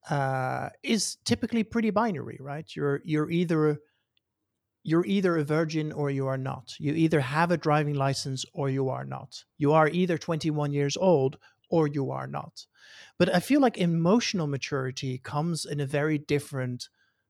uh, is typically pretty binary, right you're you're either you're either a virgin or you are not. You either have a driving license or you are not. You are either twenty one years old or you are not. But I feel like emotional maturity comes in a very different